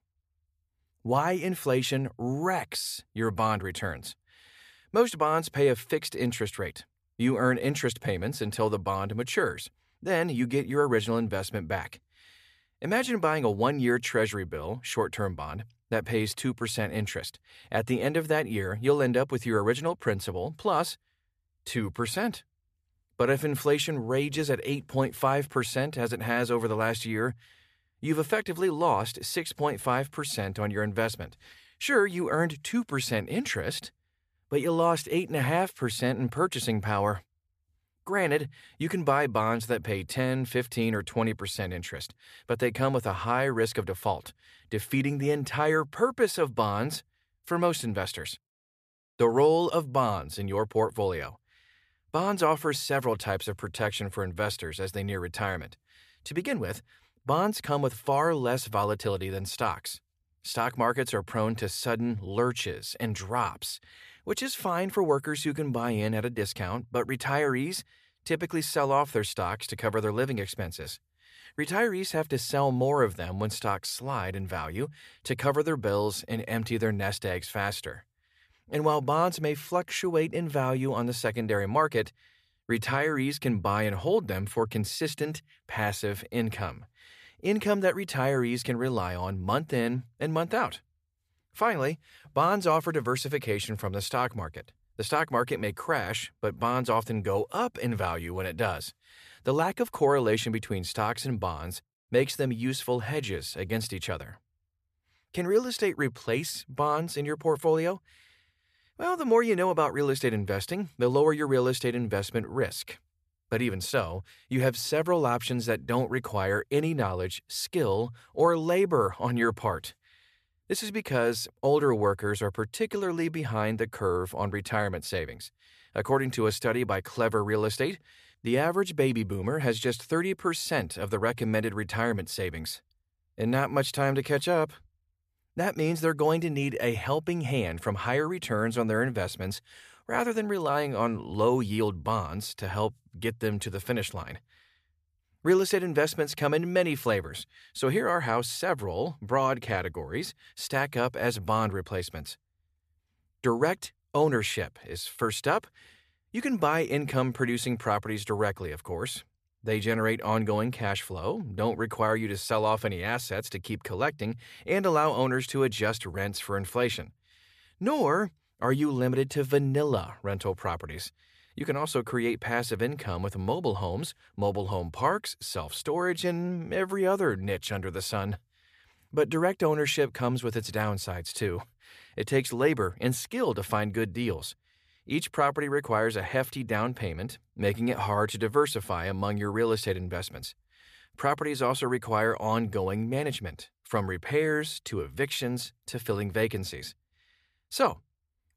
Why inflation wrecks your bond returns. Most bonds pay a fixed interest rate. You earn interest payments until the bond matures, then you get your original investment back. Imagine buying a 1-year treasury bill, short-term bond. That pays 2% interest. At the end of that year, you'll end up with your original principal plus 2%. But if inflation rages at 8.5% as it has over the last year, you've effectively lost 6.5% on your investment. Sure, you earned 2% interest, but you lost 8.5% in purchasing power. Granted, you can buy bonds that pay 10, 15, or 20% interest, but they come with a high risk of default, defeating the entire purpose of bonds for most investors. The Role of Bonds in Your Portfolio Bonds offer several types of protection for investors as they near retirement. To begin with, bonds come with far less volatility than stocks. Stock markets are prone to sudden lurches and drops, which is fine for workers who can buy in at a discount, but retirees typically sell off their stocks to cover their living expenses. Retirees have to sell more of them when stocks slide in value to cover their bills and empty their nest eggs faster. And while bonds may fluctuate in value on the secondary market, Retirees can buy and hold them for consistent, passive income. Income that retirees can rely on month in and month out. Finally, bonds offer diversification from the stock market. The stock market may crash, but bonds often go up in value when it does. The lack of correlation between stocks and bonds makes them useful hedges against each other. Can real estate replace bonds in your portfolio? Well, the more you know about real estate investing, the lower your real estate investment risk. But even so, you have several options that don't require any knowledge, skill, or labor on your part. This is because older workers are particularly behind the curve on retirement savings. According to a study by Clever Real Estate, the average baby boomer has just 30% of the recommended retirement savings. And not much time to catch up. That means they're going to need a helping hand from higher returns on their investments rather than relying on low yield bonds to help get them to the finish line. Real estate investments come in many flavors, so here are how several broad categories stack up as bond replacements. Direct ownership is first up. You can buy income producing properties directly, of course. They generate ongoing cash flow, don't require you to sell off any assets to keep collecting, and allow owners to adjust rents for inflation. Nor are you limited to vanilla rental properties. You can also create passive income with mobile homes, mobile home parks, self storage, and every other niche under the sun. But direct ownership comes with its downsides, too. It takes labor and skill to find good deals each property requires a hefty down payment making it hard to diversify among your real estate investments properties also require ongoing management from repairs to evictions to filling vacancies so